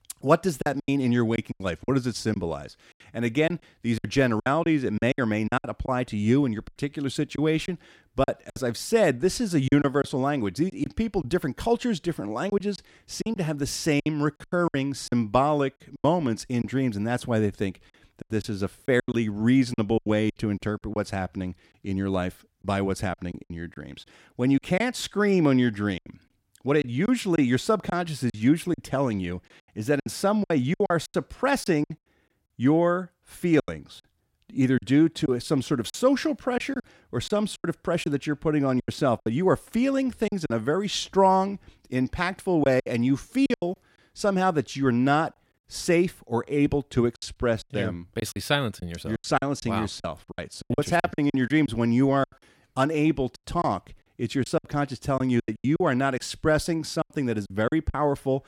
what does that mean in your waking life what does it symbolize and again these are generalities it may or may not apply to you in your particular situation but as I've said, this is a universal language. These people, different cultures, different languages seem to have the same recurring symbolic moments in dreams. And that's why they think that this is a fairly reasonable way to interpret what's happening in your life by what's happening in your dreams. When you can't scream on your dream, what it usually, your subconscious is usually telling you, is that in some way you are suppressing your feelings. Either due to some sort of social pressure or some sort of pressure that you're putting on yourself. But you are feeling things in a very strong, impactful way, and you feel somehow that you're not safe or able to express them. You're basically, silencing yourself. You're silencing wow. yourself, right? So, what's happening in your dreams when you are unable to talk? It's your subconscious telling you that you are not expressing something that is very powerful